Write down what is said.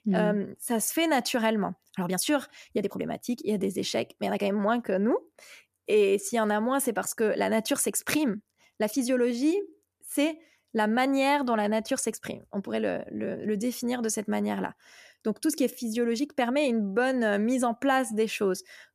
Euh, ça se fait naturellement. Alors bien sûr, il y a des problématiques, il y a des échecs, mais il y en a quand même moins que nous. Et s'il y en a moins, c'est parce que la nature s'exprime. La physiologie, c'est la manière dont la nature s'exprime. On pourrait le, le, le définir de cette manière-là. Donc tout ce qui est physiologique permet une bonne mise en place des choses.